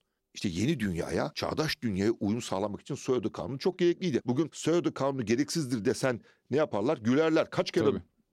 İşte yeni dünyaya, çağdaş dünyaya uyum sağlamak için soyadı kanunu çok gerekliydi. Bugün soyadı kanunu gereksizdir desen ne yaparlar? Gülerler. Kaç kere